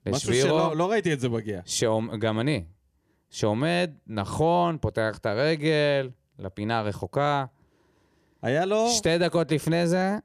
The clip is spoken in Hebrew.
לשבירו... משהו שלא לא ראיתי את זה מגיע. שאומר... גם אני. שעומד, נכון, פותח את הרגל, לפינה הרחוקה. היה לו... שתי דקות לפני זה,